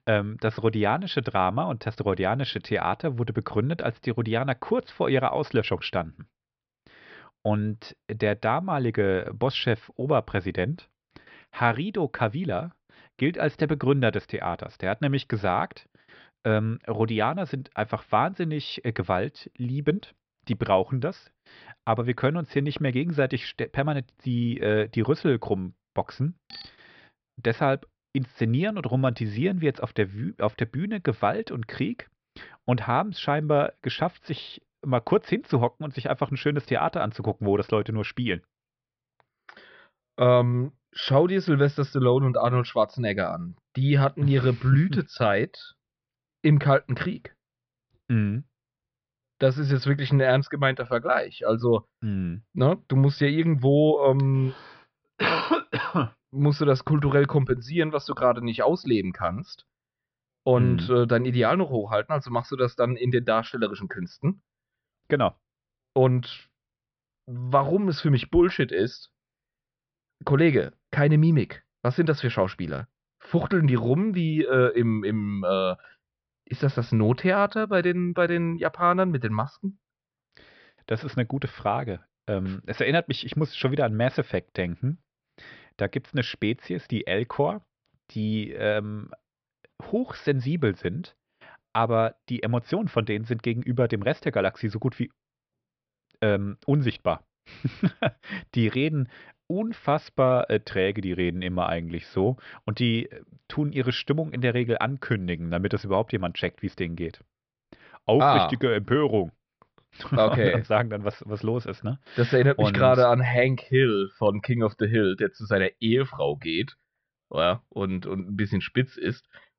Das rodianische Drama und das rodianische Theater wurde begründet, als die Rodianer kurz vor ihrer Auslöschung standen. Und der damalige Bosschef-Oberpräsident Harido Kavila gilt als der Begründer des Theaters. Der hat nämlich gesagt, ähm, Rodianer sind einfach wahnsinnig äh, gewaltliebend, die brauchen das. Aber wir können uns hier nicht mehr gegenseitig ste- permanent die, äh, die Rüssel krumm boxen. Deshalb inszenieren und romantisieren wir jetzt auf der, Wü- auf der Bühne Gewalt und Krieg und haben es scheinbar geschafft, sich mal kurz hinzuhocken und sich einfach ein schönes Theater anzugucken, wo das Leute nur spielen. Ähm, schau dir Sylvester Stallone und Arnold Schwarzenegger an. Die hatten ihre Blütezeit im Kalten Krieg. Mm. Das ist jetzt wirklich ein ernst gemeinter Vergleich. Also, mm. ne, du musst ja irgendwo ähm, musst du das kulturell kompensieren, was du gerade nicht ausleben kannst und mm. äh, dein Ideal noch hochhalten. Also machst du das dann in den darstellerischen Künsten. Genau. Und warum es für mich Bullshit ist, Kollege, keine Mimik. Was sind das für Schauspieler? Fuchteln die rum wie äh, im, im äh, Ist das das Nottheater bei den, bei den Japanern mit den Masken? Das ist eine gute Frage. Ähm, es erinnert mich, ich muss schon wieder an Mass Effect denken. Da gibt es eine Spezies, die Elcor, die ähm, hochsensibel sind. Aber die Emotionen von denen sind gegenüber dem Rest der Galaxie so gut wie ähm, unsichtbar. die reden unfassbar äh, träge, die reden immer eigentlich so. Und die tun ihre Stimmung in der Regel ankündigen, damit das überhaupt jemand checkt, wie es denen geht. Aufrichtige ah. Empörung. Okay. und dann sagen dann, was, was los ist, ne? Das erinnert und mich gerade an Hank Hill von King of the Hill, der zu seiner Ehefrau geht ja, und, und ein bisschen spitz ist.